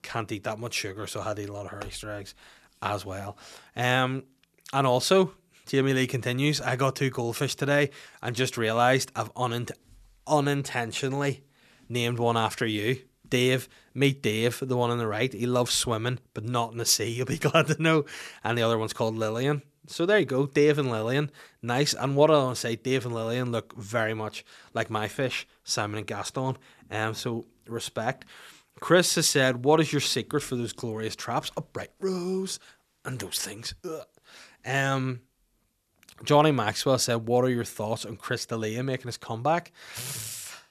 can't eat that much sugar, so I had to eat a lot of her Easter eggs as well. Um, and also Jamie Lee continues. I got two goldfish today, and just realised I've un- unintentionally named one after you, Dave. Meet Dave, the one on the right. He loves swimming, but not in the sea. You'll be glad to know. And the other one's called Lillian. So there you go, Dave and Lillian. Nice. And what I want to say, Dave and Lillian look very much like my fish, Simon and Gaston. And um, so respect. Chris has said, "What is your secret for those glorious traps? A bright rose and those things." Ugh. Um. Johnny Maxwell said, "What are your thoughts on Chris D'Elia making his comeback?